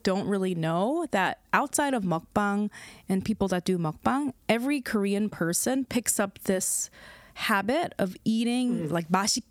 don't really know that outside of mukbang, and people that do mukbang every korean person picks up this habit of eating mm. like